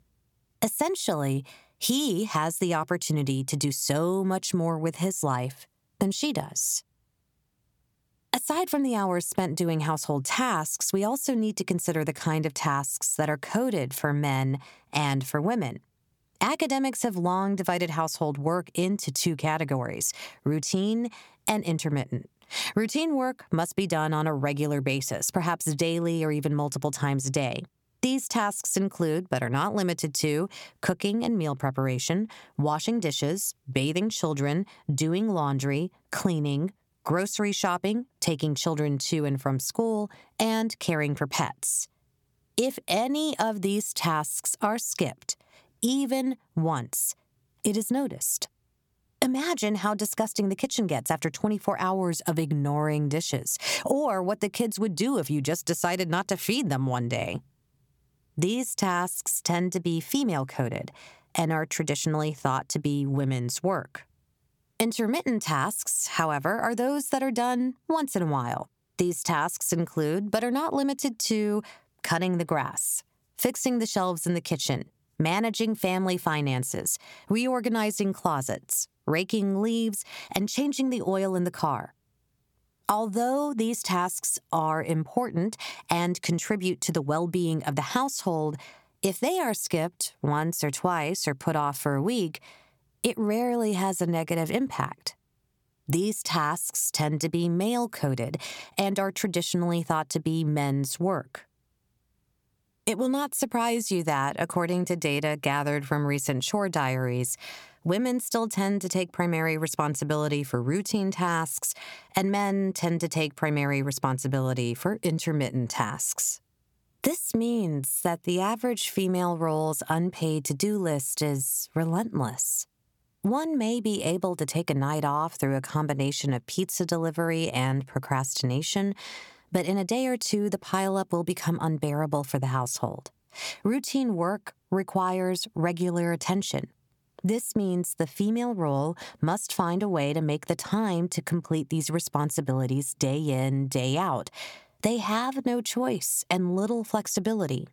essentially he has the opportunity to do so much more with his life than she does aside from the hours spent doing household tasks we also need to consider the kind of tasks that are coded for men and for women academics have long divided household work into two categories routine and intermittent Routine work must be done on a regular basis, perhaps daily or even multiple times a day. These tasks include, but are not limited to, cooking and meal preparation, washing dishes, bathing children, doing laundry, cleaning, grocery shopping, taking children to and from school, and caring for pets. If any of these tasks are skipped, even once, it is noticed. Imagine how disgusting the kitchen gets after 24 hours of ignoring dishes, or what the kids would do if you just decided not to feed them one day. These tasks tend to be female coded and are traditionally thought to be women's work. Intermittent tasks, however, are those that are done once in a while. These tasks include, but are not limited to, cutting the grass, fixing the shelves in the kitchen, managing family finances, reorganizing closets. Raking leaves, and changing the oil in the car. Although these tasks are important and contribute to the well being of the household, if they are skipped once or twice or put off for a week, it rarely has a negative impact. These tasks tend to be male coded and are traditionally thought to be men's work. It will not surprise you that, according to data gathered from recent chore diaries, Women still tend to take primary responsibility for routine tasks, and men tend to take primary responsibility for intermittent tasks. This means that the average female role's unpaid to do list is relentless. One may be able to take a night off through a combination of pizza delivery and procrastination, but in a day or two, the pileup will become unbearable for the household. Routine work requires regular attention. This means the female role must find a way to make the time to complete these responsibilities day in, day out. They have no choice and little flexibility.